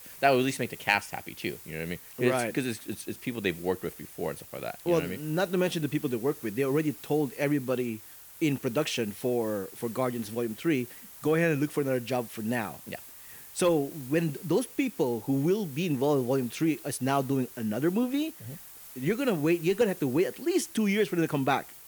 that would at least make the cast happy too you know what I mean because right. it's, it's, it's, it's people they've worked with before and stuff like that you well know what I mean? not to mention the people they work with they already told everybody in production for, for Guardians Volume 3 go ahead and look for another job for now yeah so when those people who will be involved in Volume 3 is now doing another movie mm-hmm. you're gonna wait you're gonna have to wait at least two years for them to come back